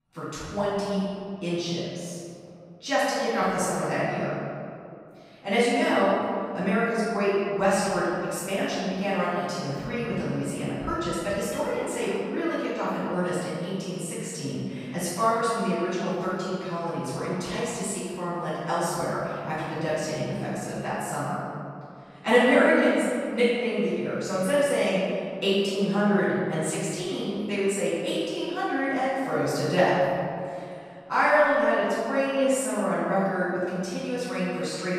for twenty. Inches just to kick off the summer that year. And as you know, America's great westward expansion began around 1803 with the Louisiana Purchase, but historians say it really kicked off in earnest in 1816 as farmers from the original 13 colonies were enticed to seek farmland elsewhere after the devastating effects of that summer. And Americans nicknamed the year. So instead of saying 1816, they would say 1800 and froze to death. Ireland had its rainiest summer on record with continuous rain for straight